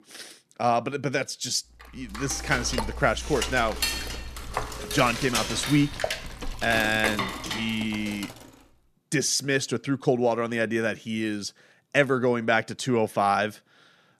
uh but but that's just this kind of seems the crash course now John came out this week and he dismissed or threw Cold water on the idea that he is ever going back to 205